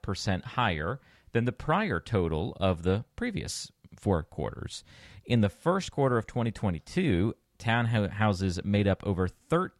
higher than the prior total of the previous four quarters. In the first quarter of 2022, townhouses made up over 13%